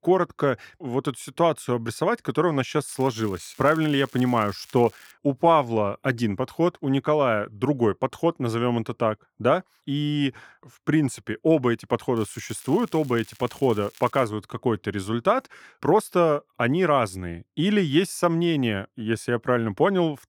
коротко вот эту ситуацию обрисовать, которая у нас сейчас сложилась. Правильно ли я понимаю, что у Павла один подход, у Николая другой подход, назовем это так, да? И, в принципе, оба эти подхода существуют, оба эти подхода показывают какой-то результат, просто они разные. Или есть сомнения, если я правильно понял, в